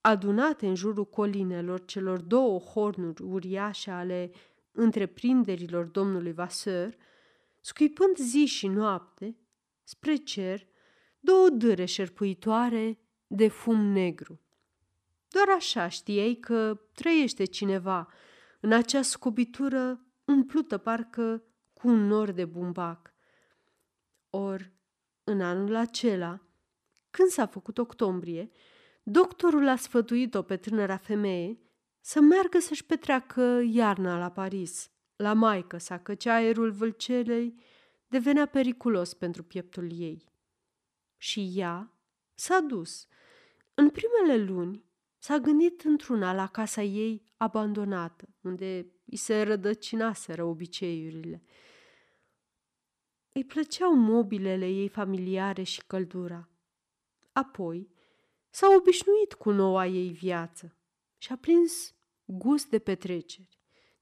adunate în jurul colinelor celor două hornuri uriașe ale întreprinderilor domnului Vasăr, scuipând zi și noapte, spre cer, două dâre șerpuitoare de fum negru. Doar așa știei că trăiește cineva în acea scobitură umplută parcă cu un nor de bumbac. Or, în anul acela, când s-a făcut octombrie, doctorul a sfătuit-o pe tânăra femeie să meargă să-și petreacă iarna la Paris, la maică sa, că aerul vâlcelei devenea periculos pentru pieptul ei. Și ea s-a dus. În primele luni s-a gândit într-una la casa ei abandonată, unde i se rădăcinaseră obiceiurile. Îi plăceau mobilele ei familiare și căldura. Apoi s-a obișnuit cu noua ei viață, și a prins gust de petreceri,